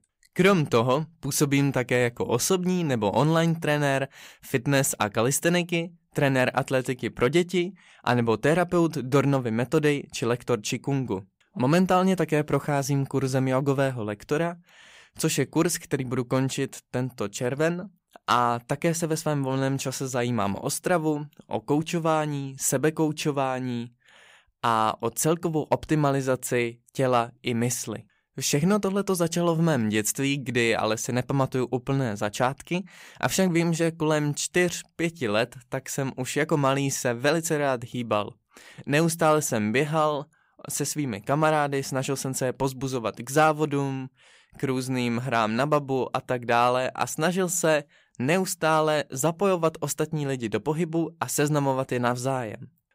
Krom toho působím také jako osobní nebo online trenér fitness a kalisteniky, trenér atletiky pro děti, a nebo terapeut Dornovy metody či lektor Čikungu. Momentálně také procházím kurzem jogového lektora, což je kurz, který budu končit tento červen a také se ve svém volném čase zajímám o stravu, o koučování, sebekoučování a o celkovou optimalizaci těla i mysli. Všechno tohle to začalo v mém dětství, kdy ale si nepamatuju úplné začátky, avšak vím, že kolem 4-5 let, tak jsem už jako malý se velice rád hýbal. Neustále jsem běhal se svými kamarády, snažil jsem se je pozbuzovat k závodům, k různým hrám na babu a tak dále a snažil se neustále zapojovat ostatní lidi do pohybu a seznamovat je navzájem.